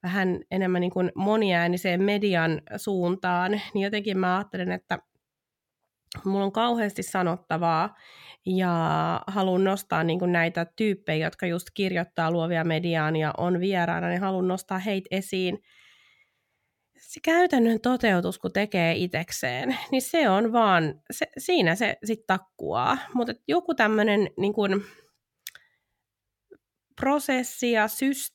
enemmän niin moniääniseen median suuntaan, niin jotenkin mä ajattelen, että mulla on kauheasti sanottavaa, ja haluan nostaa niin näitä tyyppejä, jotka just kirjoittaa luovia mediaan ja on vieraana, niin haluan nostaa heitä esiin. Se käytännön toteutus, kun tekee itekseen, niin se on vaan... Se, siinä se sitten takkuaa, mutta joku tämmöinen... Niin prosessi ja